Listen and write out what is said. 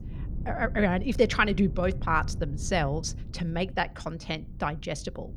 around if they're trying to do both parts themselves to make that content digestible?